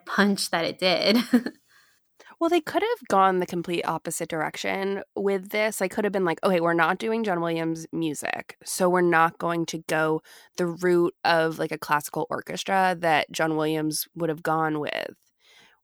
punch that it did. well, they could have gone the complete opposite direction with this. I could have been like, okay, we're not doing John Williams music. So we're not going to go the route of like a classical orchestra that John Williams would have gone with.